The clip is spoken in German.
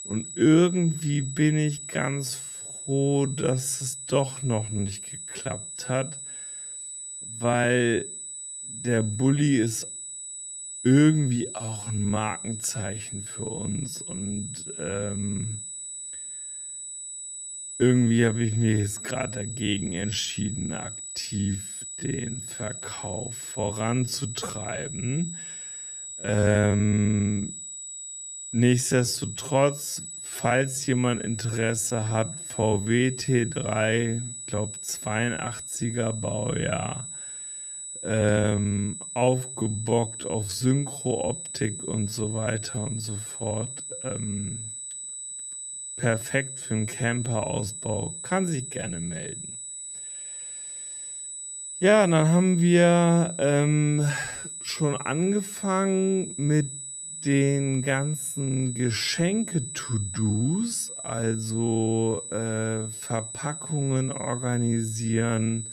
Und irgendwie bin ich ganz froh, dass es doch noch nicht geklappt hat, weil der Bully ist irgendwie auch ein Markenzeichen für uns. Und ähm, irgendwie habe ich mich jetzt gerade dagegen entschieden, aktiv den Verkauf voranzutreiben. Ähm, Nichtsdestotrotz, falls jemand Interesse hat, VW T3, glaube 82er Baujahr, ähm, aufgebockt auf Synchro-Optik und so weiter und so fort, ähm, perfekt für den Camper-Ausbau, kann sich gerne melden. Ja, dann haben wir ähm, schon angefangen mit den ganzen Geschenke-To-Dos, also äh, Verpackungen organisieren,